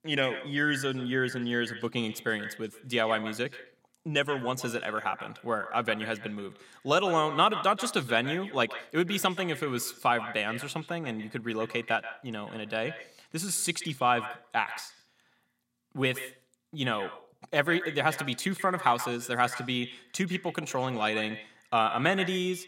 you know years and years and years of booking experience with DIY music never once has it ever happened where a venue has been moved let alone not not just a venue like it would be something if it was five bands or something and you could relocate that you know in a day this is 65 acts with you know Every, there has to be two front of houses there has to be two people controlling lighting uh, amenities